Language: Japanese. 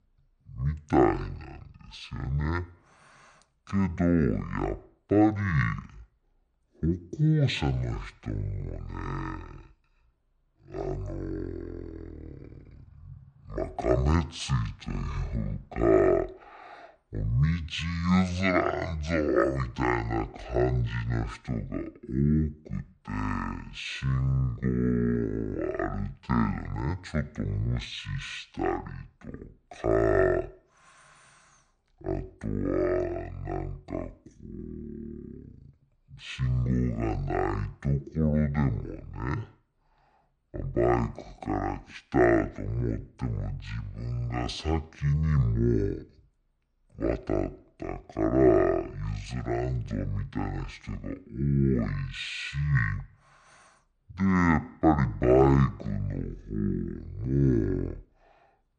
みたいなんですよね。けどやっぱり、歩行者のの、人もね、あのまあ、がめついというか道譲らんぞみたいな感じの人が多くて信号をある程度ね、ちょっと無視したりとかあとはなんかこう、信号がないところでもね、まあ、バイクから来たと思っても自分が先にも渡ったから譲らんぞみたいな人が多いしで、やっぱりバイクの方も